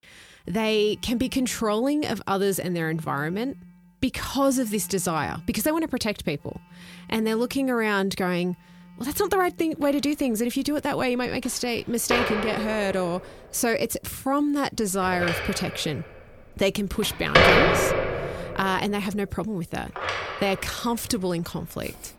They can be controlling of others and their environment because of this desire, because they want to protect people, and they're looking around going. Well, that's not the right thing, way to do things. And if you do it that way, you might make a sta- mistake and get hurt. Or so it's from that desire of protection, they can push boundaries, uh, and they have no problem with that. They are comfortable in conflict.